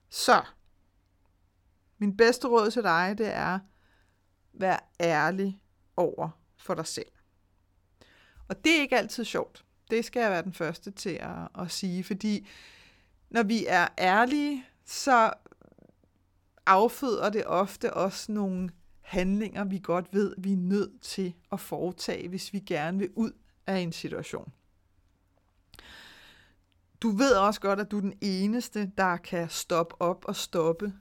Så, min bedste råd til dig, det er, vær ærlig over for dig selv. Og det er ikke altid sjovt, det skal jeg være den første til at, at sige, fordi når vi er ærlige, så afføder det ofte også nogle handlinger, vi godt ved, vi er nødt til at foretage, hvis vi gerne vil ud af en situation. Du ved også godt, at du er den eneste, der kan stoppe op og stoppe